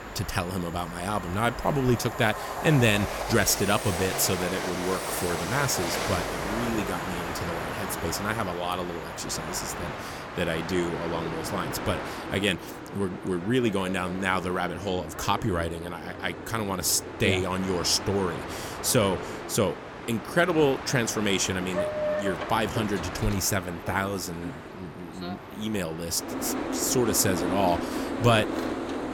To tell him about my album. Now, I probably took that and then dressed it up a bit so that it would work for the masses. But it really got me into the right headspace, and I have a lot of little exercises that that I do along those lines. But again, we're we're really going down now the rabbit hole of copywriting, and I I kind of want to stay yeah. on your story. So so incredible transformation. I mean, your five hundred to twenty seven thousand email list sort of says it all, but.